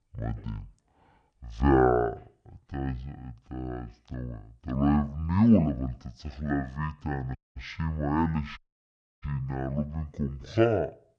מדהים. ב- ואתה אתה, אתה אתה לא אוהב ניהול, אבל אתה צריך להביא את האנשים האלה שינהלו במקומך,